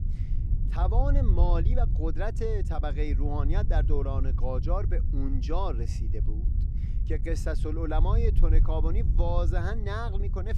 توان مالی و قدرت طبقه روحانیت در دوران قاجار به اونجا رسیده بود که قصص العلمای تونکابانی واضحا نقل میکنه